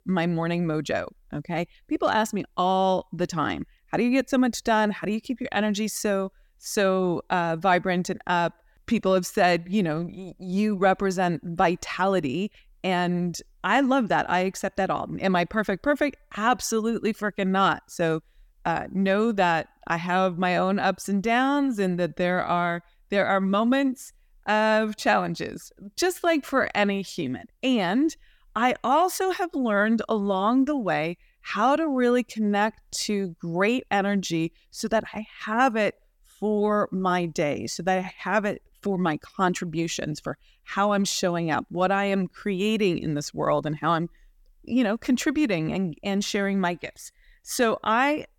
my morning mojo. Okay, people ask me all the time, "How do you get so much done? How do you keep your energy so so uh, vibrant and up?" People have said, "You know, you represent vitality," and I love that. I accept that all. Am I perfect? Perfect? Absolutely, freaking not. So uh, know that I have my own ups and downs, and that there are there are moments of challenges just like for any human and i also have learned along the way how to really connect to great energy so that i have it for my day so that i have it for my contributions for how i'm showing up what i am creating in this world and how i'm you know contributing and, and sharing my gifts so i